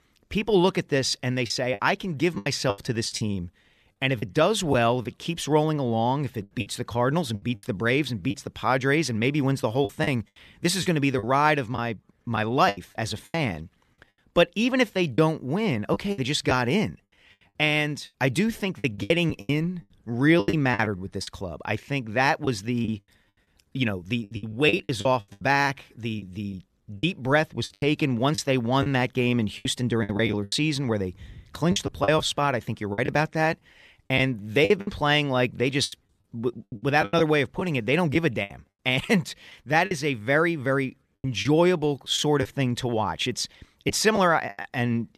People look at this and they say I can give myself to this team and if it does well, if it keeps rolling along, if it beats the Cardinals and beats the Braves and beats the Padres and maybe wins the whole thing, this is going to be the ride of my my life as a fan. But even if they don't win, okay, they just got in. And I do think the getting in really mattered with this club. I think that was the you know, the the weight is off the back, the the deep breath was taken once they won that game in Houston during the regular season where they clinched the playoff spot I think you're right about that and they've been playing like they just without another way of putting it they don't give a damn and that is a very very enjoyable sort of thing to watch it's it's similar and